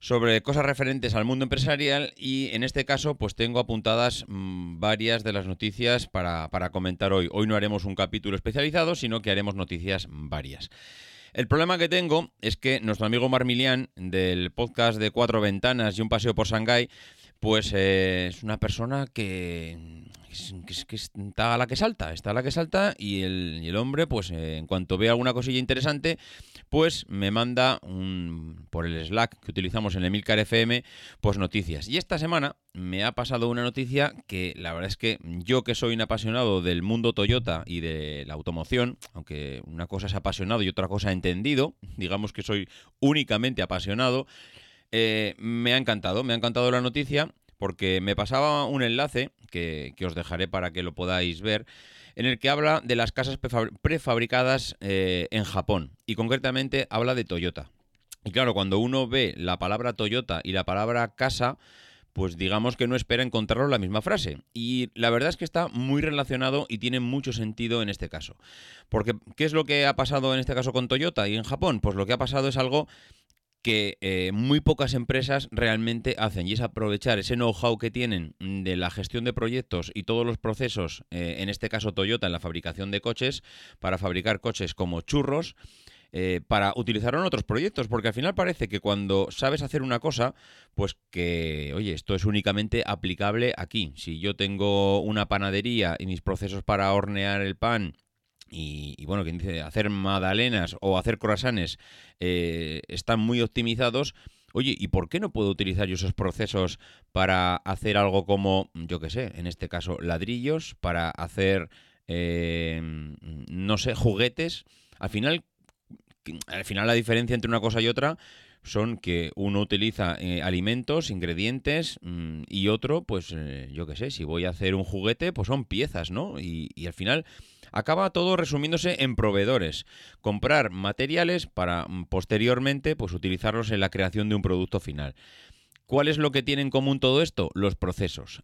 sobre cosas referentes al mundo empresarial y en este caso pues tengo apuntadas varias de las noticias para, para comentar hoy. Hoy no haremos un capítulo especializado, sino que haremos noticias varias. El problema que tengo es que nuestro amigo Marmilián del podcast de Cuatro Ventanas y Un Paseo por Shanghái pues eh, es una persona que, es, que, es, que está a la que salta, está a la que salta y el, y el hombre pues eh, en cuanto vea alguna cosilla interesante pues me manda un, por el Slack que utilizamos en el Milcar FM, pues noticias. Y esta semana me ha pasado una noticia que la verdad es que yo que soy un apasionado del mundo Toyota y de la automoción, aunque una cosa es apasionado y otra cosa entendido, digamos que soy únicamente apasionado, eh, me ha encantado, me ha encantado la noticia porque me pasaba un enlace que, que os dejaré para que lo podáis ver en el que habla de las casas prefabricadas eh, en Japón y concretamente habla de Toyota. Y claro, cuando uno ve la palabra Toyota y la palabra casa, pues digamos que no espera encontrar en la misma frase. Y la verdad es que está muy relacionado y tiene mucho sentido en este caso. Porque, ¿qué es lo que ha pasado en este caso con Toyota y en Japón? Pues lo que ha pasado es algo que eh, muy pocas empresas realmente hacen, y es aprovechar ese know-how que tienen de la gestión de proyectos y todos los procesos, eh, en este caso Toyota, en la fabricación de coches, para fabricar coches como churros, eh, para utilizar en otros proyectos, porque al final parece que cuando sabes hacer una cosa, pues que, oye, esto es únicamente aplicable aquí. Si yo tengo una panadería y mis procesos para hornear el pan... Y, y bueno, quien dice hacer magdalenas o hacer croissants eh, están muy optimizados. Oye, ¿y por qué no puedo utilizar yo esos procesos para hacer algo como, yo qué sé, en este caso ladrillos, para hacer, eh, no sé, juguetes? Al final, al final, la diferencia entre una cosa y otra. Son que uno utiliza eh, alimentos, ingredientes mmm, y otro, pues eh, yo qué sé, si voy a hacer un juguete, pues son piezas, ¿no? Y, y al final acaba todo resumiéndose en proveedores. Comprar materiales para posteriormente pues, utilizarlos en la creación de un producto final. ¿Cuál es lo que tiene en común todo esto? Los procesos.